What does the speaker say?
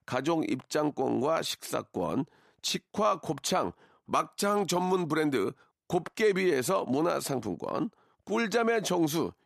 가족 입장권과 식사권 치과 곱창 막창 전문 브랜드 곱게 비에서 문화상품권 꿀잠의 정수